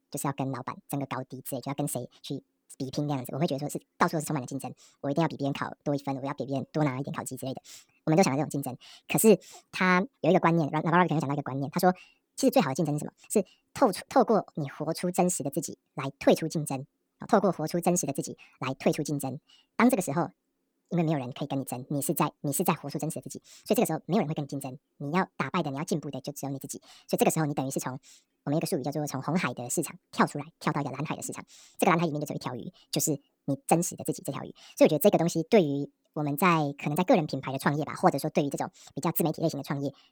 ，就是要跟老板争个高低之类，就要跟谁去比拼那样子。我会觉得说是到处都是充满了竞争，我一定要比别人考多一分，我要比别人多拿一点考级之类的。我们都想到这种竞争，可是他有一个观念，拉拉巴 r 比可能又讲到一个观念，他说：其实最好的竞争是什么？是透出透过你活出真实的自己来退出竞争，透过活出真实的自己来退出竞争。当这个时候，因为没有人可以跟你争，你是在你是在活出真实的自己，所以这个时候没有人会跟你竞争。你要打败的，你要进步的，就只有你自己。所以这个时候，你等于是从我们有一个术语叫做“从红海的市场跳出来，跳到一个蓝海的市场”。这个蓝海里面就只有一条鱼，就是你真实的自己，这条鱼。所以我觉得这个东西对于我们在可能在个人品牌的创业吧，或者说对于这种比较自媒体类型的创业